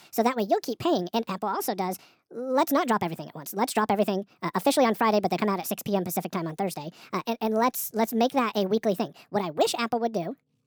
so that way you'll keep paying and Apple also does let's not drop everything at once. Let's drop everything uh, officially on Friday, but they come out at 6 p.m. Pacific time on Thursday. Uh, and, and let's let's make that a weekly thing. What I wish Apple would do,